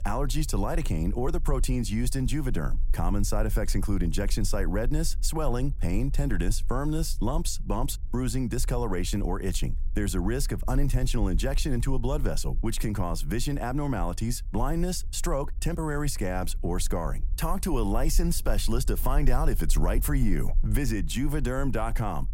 allergies to lidocaine or the proteins used in Juvederm. Common side effects include injection site redness, swelling, pain, tenderness, firmness, lumps, bumps, bruising, discoloration or itching. There's a risk of unintentional injection into a blood vessel, which can cause vision abnormalities, blindness, stroke, temporary scabs, or scarring. Talk to a licensed specialist to find out if it's right for you. Visit juvederm.com.